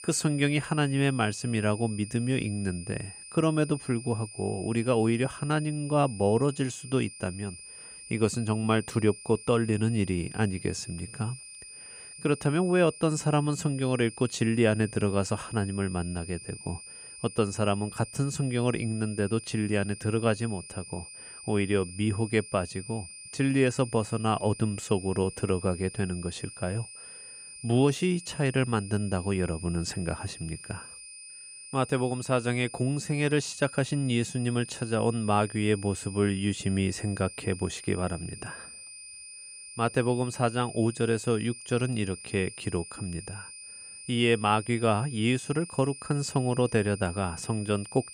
그 성경이 하나님의 말씀이라고 믿으며 읽는데 그럼에도 불구하고 우리가 오히려 하나님과 멀어질 수도 있다면 이것은 정말 두렵고 떨리는 일이 아니겠습니까? 그렇다면 왜 어떤 사람은 성경을 읽고 진리 안에 들어가서 하나님을 만나게 되고 어떤 사람은 같은 성경을 읽는데도 진리 안에 들어가지 못하고 오히려 미혹에 빠지고 진리에서 벗어나 어둠 속으로 들어가게 되는 것일까요? 무엇이 차이를 만든다고 여러분은 생각하십니까? 마태복음 4장에 공생애를 시작하신 예수님을 찾아온 마귀의 모습을 유심히 생각해 보시기 바랍니다. 마태복음 4장 5절에서 6절은 이렇게 기록합니다. 이에 마귀가 예수를 거룩한 성으로 데려다가 성전